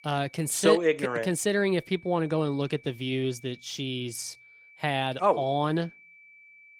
Uh, consi- so ignorant. C- considering if people want to go and look at the views that she's had oh. on